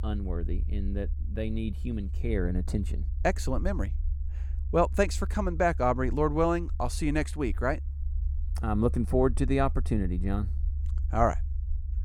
unworthy in that they need human care and attention. Excellent memory. Well, thanks for coming back, Aubrey. Lord willing, I'll see you next week, right? I'm looking forward to the opportunity, John. All right.